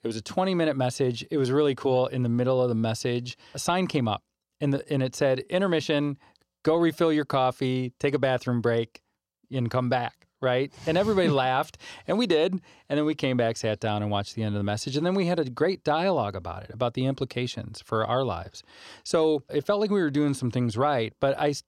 It was a 20 minute message. It was really cool. In the middle of the message, a sign came up and it said, Intermission, go refill your coffee, take a bathroom break, and come back. Right, and everybody laughed, and we did, and then we came back, sat down, and watched the end of the message, and then we had a great dialogue about it, about the implications for our lives. So it felt like we were doing some things right, but I,